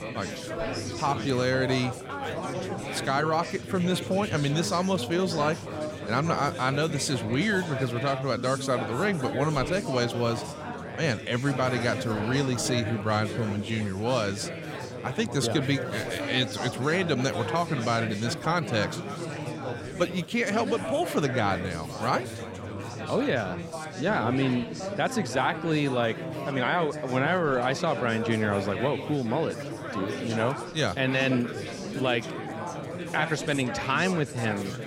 like popularity? Skyrocket from this point. I mean, this almost feels like, and I'm not. I, I know this is weird because we're talking about Dark Side of the Ring, but one of my takeaways was, man, everybody got to really see who Brian Pillman Jr. was. I think this yeah. could be. It's it's random that we're talking about it in this context, but you can't help but pull for the guy now, right? Oh yeah, yeah. I mean, that's exactly like. I mean, I whenever I saw Brian Jr., I was like, whoa, cool mullet, dude. You know. Yeah. And then like. After spending time with him